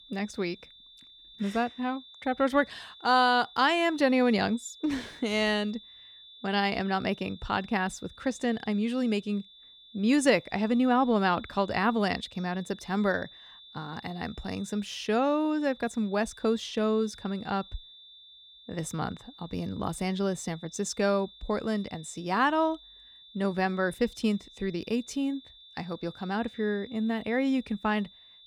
next week. Is that how trapdoors work? Uh, I am Jenny Owen Youngs, and when I am not making podcasts with Kristen, I'm usually making music. I have a new album out called Avalanche, came out in September, uh, and I'm playing some shows. I've got some West Coast shows coming up this month. I'll be in Los Angeles, San Francisco, Portland, and Seattle, November 15th through the 18th. I hope you'll come out if you're in that area. You can find